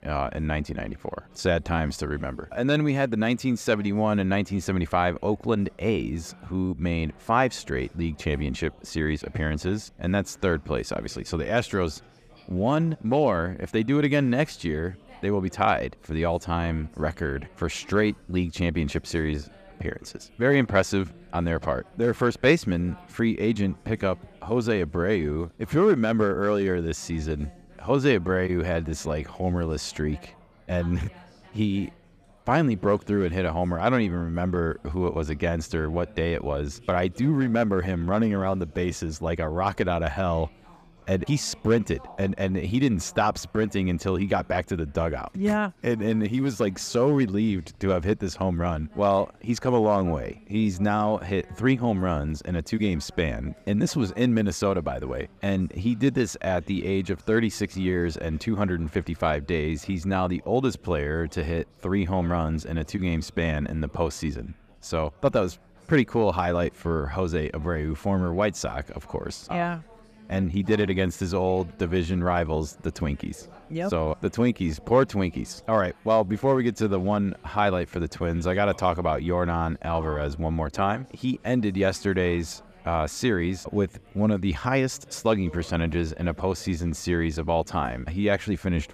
1994. Sad times to remember. And then we had the 1971 and 1975 Oakland A's who made five straight League Championship Series appearances. And that's third place, obviously. So the Astros won more. If they do it again next year, they will be tied for the all time record for straight League Championship Series appearances. Very impressive on their part. Their first baseman, free agent pickup Jose Abreu, if you'll remember earlier this season, Jose Abreu had this like homerless streak and he finally broke through and hit a homer. I don't even remember who it was against or what day it was, but I do remember him running around the bases like a rocket out of hell. And he sprinted, and, and he didn't stop sprinting until he got back to the dugout. Yeah, and and he was like so relieved to have hit this home run. Well, he's come a long way. He's now hit three home runs in a two game span, and this was in Minnesota, by the way. And he did this at the age of thirty six years and two hundred and fifty five days. He's now the oldest player to hit three home runs in a two game span in the postseason. So thought that was a pretty cool highlight for Jose Abreu, former White Sox, of course. Yeah. And he did it against his old division rivals, the Twinkies. Yep. So the Twinkies, poor Twinkies. All right. Well, before we get to the one highlight for the Twins, I got to talk about Jornan Alvarez one more time. He ended yesterday's uh, series with one of the highest slugging percentages in a postseason series of all time. He actually finished